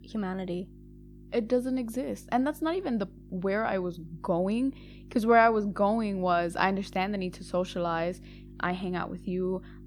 humanity? It doesn't exist, and that's not even the where I was going. Because where I was going was I understand the need to socialize. I hang out with you.